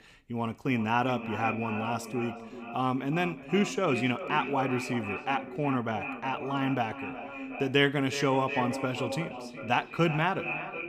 You want to clean that up. You had one last week. Um, and then who shows, you know, at wide receiver, at cornerback, at linebacker, that they're going to show up on special teams? That could matter.